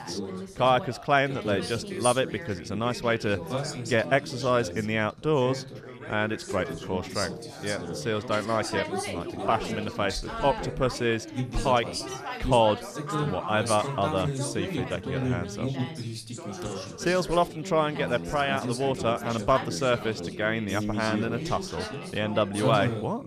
Kayakers claim that they just love it because it's a nice way to get exercise in the outdoors, and it's great for core strength. Yep, yeah, seals don't like it and like to bash them in the face with octopuses, pike, cod, and whatever other seafood they can get their hands on. Seals will often try and get their prey out of the water and above the surface to gain the upper hand in a tussle. The NWA, what?